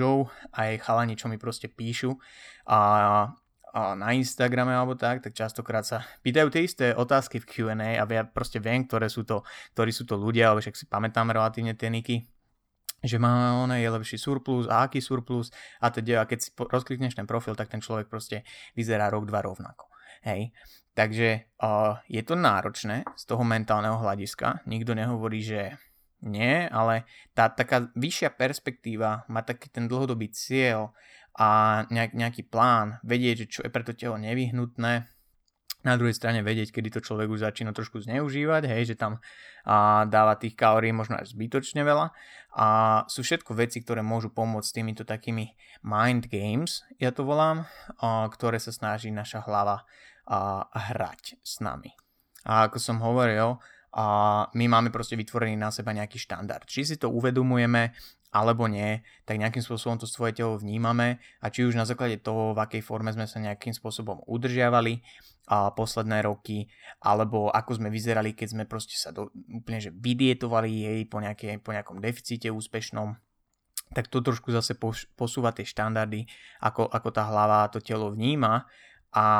aj chala čo mi proste píšu, a na Instagrame alebo tak, tak častokrát sa pýtajú tie isté otázky v Q&A a ja proste viem, ktoré sú to, ktorí sú to ľudia, alebo však si pamätám relatívne tie niky že má ono je lepší surplus a aký surplus a, teď, a keď si rozklikneš ten profil, tak ten človek proste vyzerá rok, dva rovnako. Hej. Takže je to náročné z toho mentálneho hľadiska. Nikto nehovorí, že nie, ale tá taká vyššia perspektíva, má taký ten dlhodobý cieľ a nejak, nejaký plán, vedieť, že čo je pre to telo nevyhnutné, na druhej strane vedieť, kedy to človek už začína trošku zneužívať, hej, že tam a, dáva tých kalórií možno až zbytočne veľa a sú všetko veci, ktoré môžu pomôcť s týmito takými mind games, ja to volám, a, ktoré sa snaží naša hlava a, a hrať s nami. A ako som hovoril a my máme proste vytvorený na seba nejaký štandard. Či si to uvedomujeme alebo nie, tak nejakým spôsobom to svoje telo vnímame a či už na základe toho, v akej forme sme sa nejakým spôsobom udržiavali a posledné roky alebo ako sme vyzerali, keď sme proste sa do, úplne že vydietovali jej po, nejaké, po nejakom deficite úspešnom, tak to trošku zase posúva tie štandardy, ako, ako tá hlava to telo vníma a